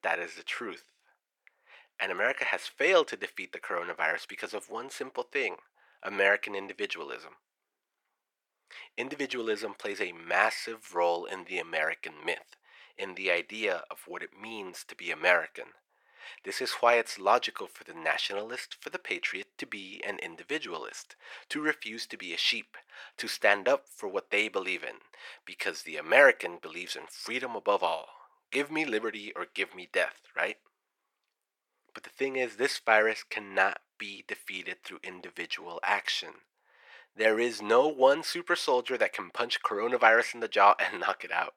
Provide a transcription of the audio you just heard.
that is the truth. And America has failed to defeat the coronavirus because of one simple thing American individualism. Individualism plays a massive role in the American myth, in the idea of what it means to be American. This is why it's logical for the nationalist, for the patriot, to be an individualist, to refuse to be a sheep, to stand up for what they believe in, because the American believes in freedom above all. Give me liberty or give me death, right? But the thing is, this virus cannot be defeated through individual action. There is no one super soldier that can punch coronavirus in the jaw and knock it out.